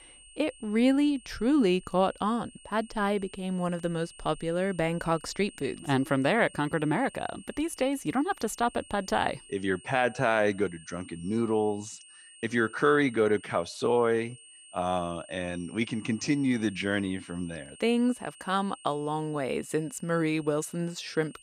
it really, truly caught on. Pad Thai became one of the most popular Bangkok street foods. And from there it conquered America. But these days you don't have to stop at Pad Thai. If you're Pad Thai, go to Drunken Noodles. If you're curry, go to Khao Soi. Uh, and we can continue the journey from there. Things have come a long way since Marie Wilson's shrimp